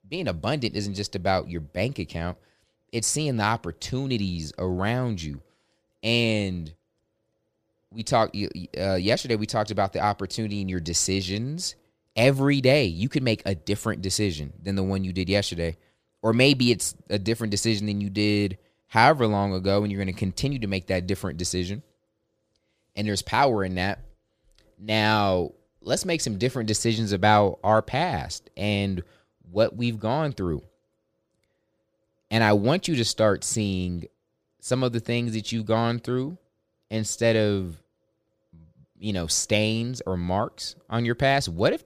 being abundant isn't just about your bank account it's seeing the opportunities around you and we talked uh, yesterday we talked about the opportunity in your decisions every day you can make a different decision than the one you did yesterday or maybe it's a different decision than you did However, long ago, and you're going to continue to make that different decision. And there's power in that. Now, let's make some different decisions about our past and what we've gone through. And I want you to start seeing some of the things that you've gone through instead of, you know, stains or marks on your past. What if